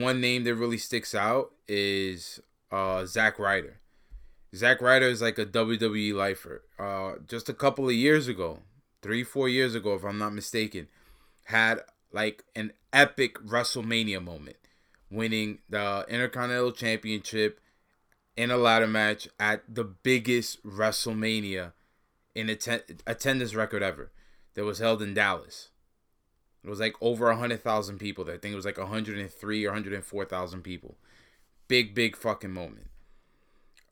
one name that really sticks out is uh, Zack ryder zach ryder is like a wwe lifer uh, just a couple of years ago three four years ago if i'm not mistaken had like an epic wrestlemania moment winning the intercontinental championship in a ladder match at the biggest wrestlemania in a ten- attendance record ever that was held in dallas it was like over 100000 people there. i think it was like 103 or 104000 people big big fucking moment uh